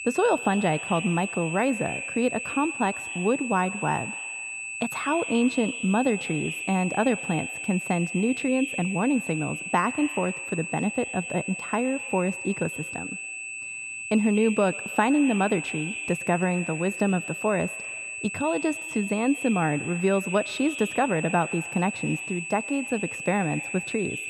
The soil fungi called mycorrhiza create a complex wood wide web. It's how ancient mother trees and other plants can send nutrients and warning signals back and forth for the benefit of the entire forest ecosystem. In her new book, Finding the Mother Tree Discovering the Wisdom of the Forest, ecologist Suzanne Simard reveals what she's discovered about these connections through decades of experiments with trees.